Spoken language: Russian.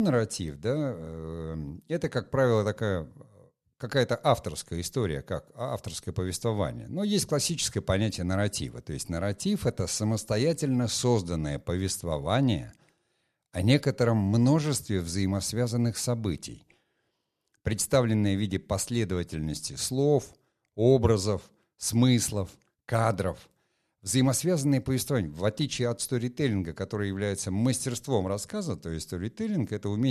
нарратив да, ⁇ это, как правило, такая какая-то авторская история, как авторское повествование. Но есть классическое понятие нарратива. То есть нарратив ⁇ это самостоятельно созданное повествование о некотором множестве взаимосвязанных событий, представленные в виде последовательности слов, образов, смыслов кадров, взаимосвязанные повествования, в отличие от сторителлинга, который является мастерством рассказа, то есть сторителлинг — это